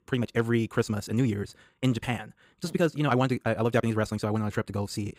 pretty much every Christmas and New Year's in Japan just because you know i wanted to I, I love japanese wrestling so i went on a trip to go see